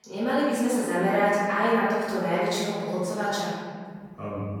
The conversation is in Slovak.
Nemali by sme sa zamerať aj na tohto najväčšieho pohľcovača? Um,